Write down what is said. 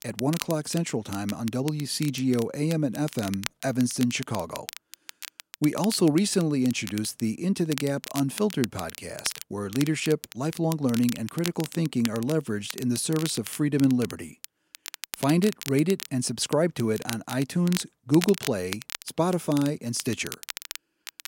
at 1 o'clock Central Time on WCGO AM and FM, Evanston, Chicago. We also recently introduced the Into the Gap Unfiltered podcast, where leadership, lifelong learning, and critical thinking are leveraged in the service of freedom and liberty. Find it, rate it, and subscribe to it on iTunes, Google Play, Spotify, and Stitcher